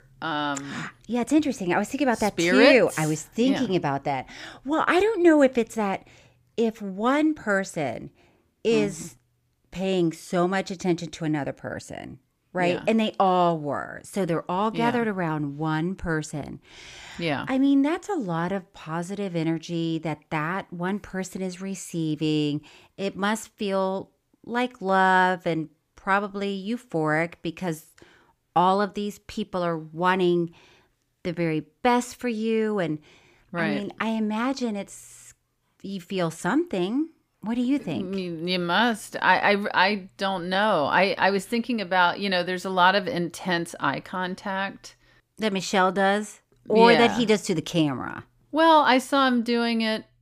Um, yeah, it's interesting. I was thinking about that spirits? too. I was thinking yeah. about that. Well, I don't know if it's that if one person is mm-hmm. paying so much attention to another person, right? Yeah. And they all were. So they're all gathered yeah. around one person. Yeah. I mean, that's a lot of positive energy that that one person is receiving. It must feel like love and probably euphoric because all of these people are wanting the very best for you and right. i mean i imagine it's you feel something what do you think you, you must I, I i don't know I, I was thinking about you know there's a lot of intense eye contact that michelle does or yeah. that he does to the camera well i saw him doing it